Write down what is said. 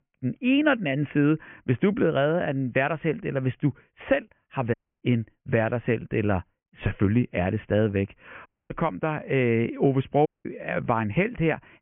den ene og den anden side. Hvis du er blevet reddet af en hverdagshelt, eller hvis du selv har været en hverdagshelt, eller selvfølgelig er det stadigvæk. så kom der, æh, Ove Sprogø var en held her,